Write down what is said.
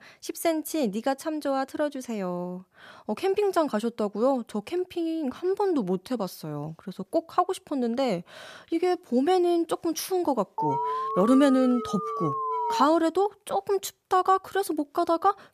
10cm, 니가 참 좋아 틀어주세요. 어, 캠핑장 가셨다고요저 캠핑 한 번도 못 해봤어요. 그래서 꼭 하고 싶었는데, 이게 봄에는 조금 추운 것 같고, 여름에는 덥고, 가을에도 조금 춥다가, 그래서 못 가다가,